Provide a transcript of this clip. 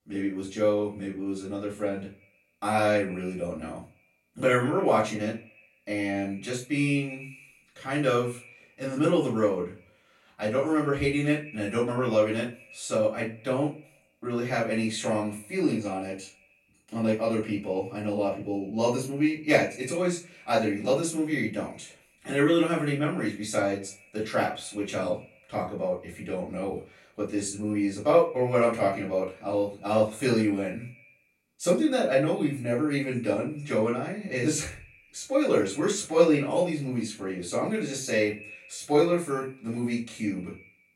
maybe it was Joe maybe it was another friend I really don't know but I remember watching it. And just being kind of in the middle of the road, I don't remember hating it, and I don't remember loving it, so I don't really have any strong feelings on it, unlike other people. I know a lot of people love this movie yeah it's it's always either you love this movie or you don't, and I really don't have any memories besides the traps, which I'll talk about if you don't know what this movie is about or what I'm talking about i'll I'll fill you in something that I know we've never even done, Joe and I is. Spoilers. We're spoiling all these movies for you, so I'm going to just say spoiler for the movie Cube.